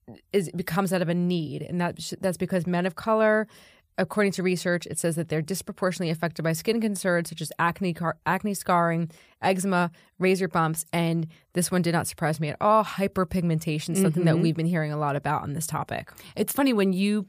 is becomes out of a need, and that sh- that's because men of color, according to research, it says that they're disproportionately affected by skin concerns such as acne car- acne scarring eczema razor bumps and this one did not surprise me at all hyperpigmentation something mm-hmm. that we've been hearing a lot about on this topic it's funny when you